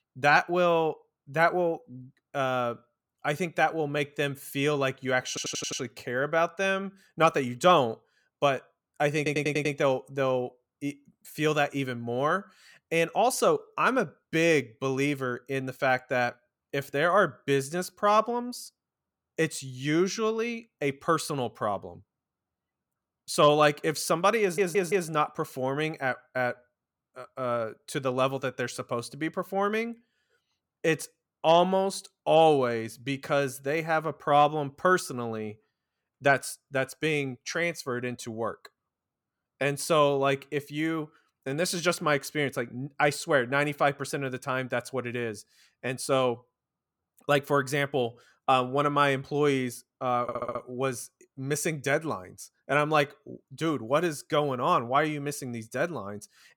will that will uh i think that will make them feel like you actually care about them not that you don't but I think they'll they'll feel that even more, and also I'm a big believer in the fact that if there are business problems, it's usually a personal problem. So, like if somebody is not performing at, at uh, to the level that they're supposed to be performing, it's almost always because they have a problem personally that's that's being transferred into work. And so, like, if you—and this is just my experience—like, I swear, ninety-five percent of the time, that's what it is. And so, like, for example, uh, one of my employees uh, was missing deadlines, and I'm like, "Dude, what is going on? Why are you missing these deadlines?"